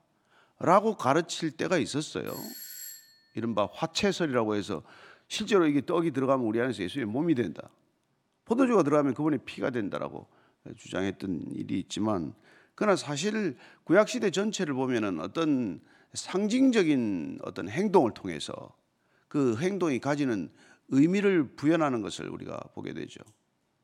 라고 가르칠 때가 있었어요. 이른바 화채설이라고 해서 실제로 이게 떡이 들어가면 우리 안에서 예수님의 몸이 된다. 포도주가 들어가면 그분의 피가 된다라고. 주장했던 일이 있지만 그러나 사실 구약 시대 전체를 보면은 어떤 상징적인 어떤 행동을 통해서 그 행동이 가지는 의미를 부여하는 것을 우리가 보게 되죠.